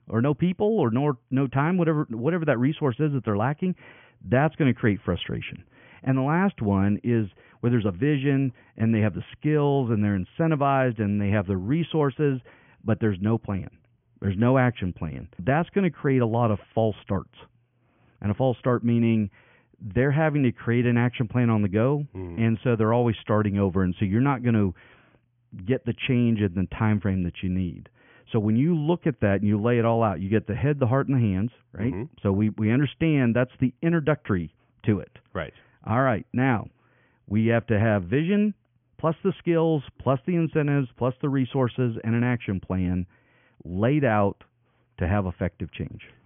or no people or no, no time, whatever, whatever that resource is that they're lacking, that's going to create frustration. And the last one is where there's a vision and they have the skills and they're incentivized and they have the resources, but there's no plan there's no action plan that's going to create a lot of false starts and a false start meaning they're having to create an action plan on the go mm-hmm. and so they're always starting over and so you're not going to get the change in the time frame that you need so when you look at that and you lay it all out you get the head the heart and the hands right mm-hmm. so we we understand that's the introductory to it right all right now we have to have vision plus the skills plus the incentives plus the resources and an action plan Laid out to have effective change.